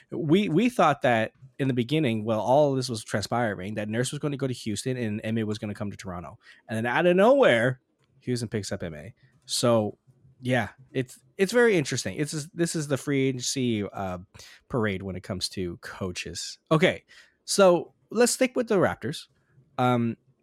we we thought that in the beginning well all of this was transpiring that nurse was going to go to houston and emma was going to come to toronto and then out of nowhere houston picks up ma so yeah it's it's very interesting. it's this is the free agency uh, parade when it comes to coaches. okay, so let's stick with the Raptors. Um,